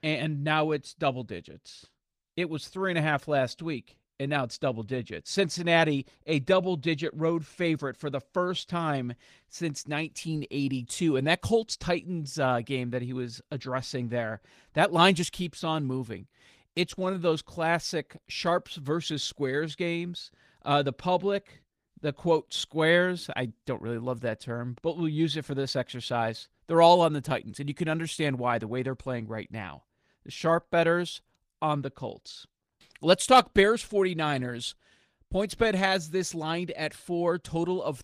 And now it's double digits. It was three and a half last week, and now it's double digits. Cincinnati, a double digit road favorite for the first time since 1982. And that Colts Titans uh, game that he was addressing there, that line just keeps on moving. It's one of those classic sharps versus squares games. Uh, the public, the quote squares—I don't really love that term, but we'll use it for this exercise—they're all on the Titans, and you can understand why the way they're playing right now. The sharp betters on the Colts. Let's talk Bears 49ers. Points bet has this lined at four total of